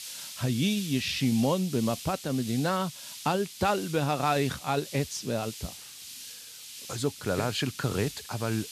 היי ישימון במפת המדינה, אל טל בהרייך, אל עץ ואל טף. זו קללה כן. של כרת, אבל